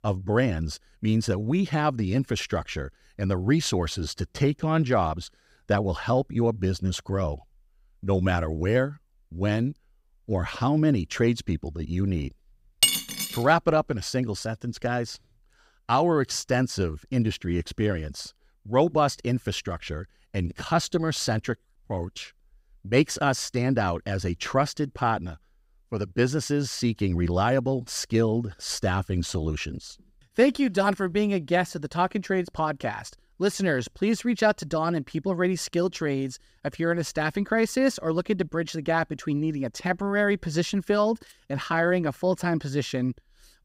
of brands means that we have the infrastructure and the resources to take on jobs that will help your business grow. No matter where, when, or how many tradespeople that you need. To wrap it up in a single sentence, guys, our extensive industry experience, robust infrastructure, and customer centric approach makes us stand out as a trusted partner for the businesses seeking reliable, skilled staffing solutions. Thank you, Don, for being a guest of the Talking Trades podcast. Listeners, please reach out to Don and People Ready Skilled Trades if you're in a staffing crisis or looking to bridge the gap between needing a temporary position filled and hiring a full time position,